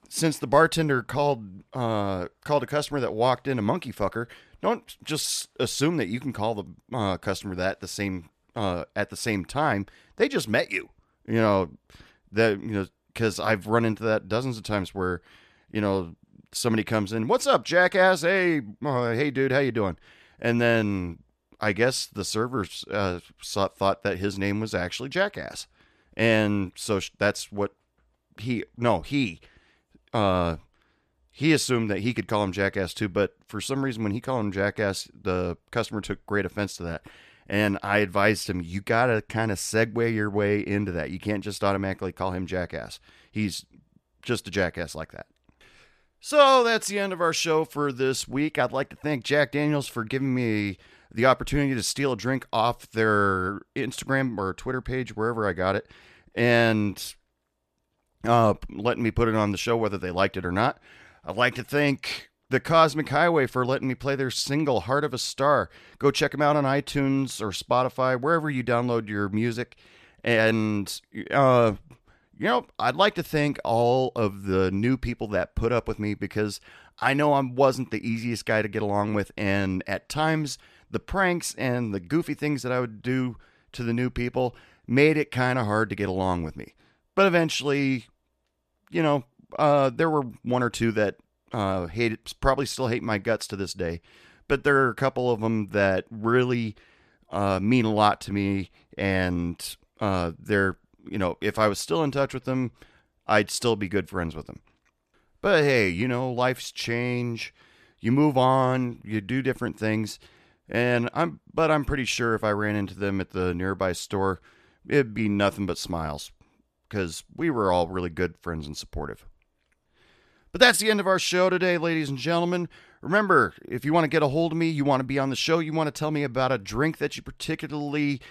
since the bartender called uh, called a customer that walked in a monkey fucker, don't just assume that you can call the uh, customer that the same. Uh, at the same time, they just met you, you know. That you know, because I've run into that dozens of times where, you know, somebody comes in, "What's up, jackass?" "Hey, uh, hey, dude, how you doing?" And then I guess the server uh, thought that his name was actually jackass, and so that's what he. No, he. Uh, he assumed that he could call him jackass too, but for some reason, when he called him jackass, the customer took great offense to that and i advised him you got to kind of segue your way into that you can't just automatically call him jackass he's just a jackass like that so that's the end of our show for this week i'd like to thank jack daniels for giving me the opportunity to steal a drink off their instagram or twitter page wherever i got it and uh letting me put it on the show whether they liked it or not i'd like to thank the cosmic highway for letting me play their single heart of a star go check them out on itunes or spotify wherever you download your music and uh you know i'd like to thank all of the new people that put up with me because i know i wasn't the easiest guy to get along with and at times the pranks and the goofy things that i would do to the new people made it kind of hard to get along with me but eventually you know uh there were one or two that uh hate probably still hate my guts to this day but there are a couple of them that really uh mean a lot to me and uh they're you know if i was still in touch with them i'd still be good friends with them but hey you know life's change you move on you do different things and i'm but i'm pretty sure if i ran into them at the nearby store it'd be nothing but smiles because we were all really good friends and supportive but that's the end of our show today, ladies and gentlemen. Remember, if you want to get a hold of me, you want to be on the show, you want to tell me about a drink that you particularly